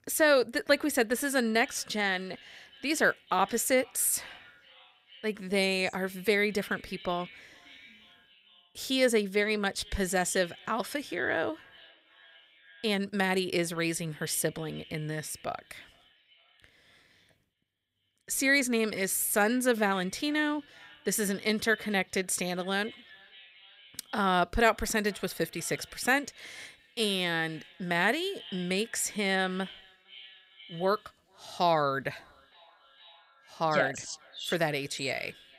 So, th- like we said, this is a next gen. These are opposites. Like, they are very different people. He is a very much possessive alpha hero. And Maddie is raising her sibling in this book. Series name is Sons of Valentino. This is an interconnected standalone. Uh, put out percentage was 56%. And Maddie makes him. Work hard, hard yes. for that H.E.A.